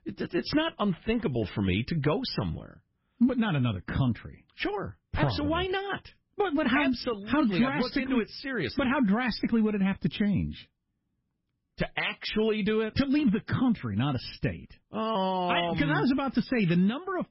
It, it, it's not unthinkable for me to go somewhere. But not another country. Sure. So, why not? But how, Absolutely. how drastically I've looked into it seriously. But how drastically would it have to change? To actually do it? To leave the country, not a state. Oh um, because I, I was about to say the number of